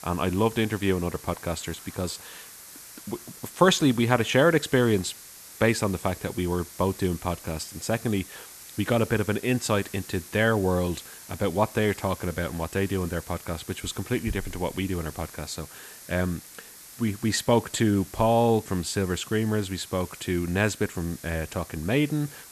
and I loved interviewing other podcasters because firstly we had a shared experience based on the fact that we were both doing podcasts and secondly we got a bit of an insight into their world about what they're talking about and what they do in their podcast which was completely different to what we do in our podcast so um we, we spoke to Paul from Silver Screamers. We spoke to Nesbit from uh, Talking Maiden.